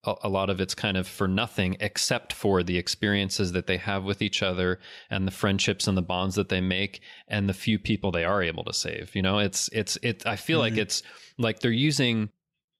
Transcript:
a, a lot of it's kind of for nothing except for the experiences that they have with each other and the friendships and the bonds that they make and the few people they are able to save. You know, it's, it's, it, I feel mm. like it's like they're using